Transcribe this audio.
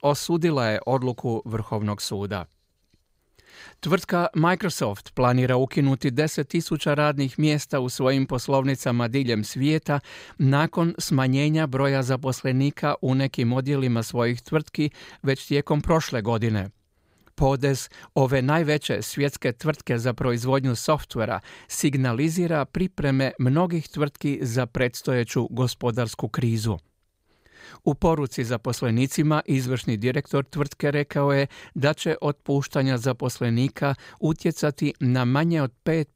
osudila je odluku Vrhovnog suda. Tvrtka Microsoft planira ukinuti 10.000 radnih mjesta u svojim poslovnicama diljem svijeta nakon smanjenja broja zaposlenika u nekim odjelima svojih tvrtki već tijekom prošle godine. Podes, ove najveće svjetske tvrtke za proizvodnju softvera signalizira pripreme mnogih tvrtki za predstojeću gospodarsku krizu. U poruci zaposlenicima izvršni direktor tvrtke rekao je da će otpuštanja zaposlenika utjecati na manje od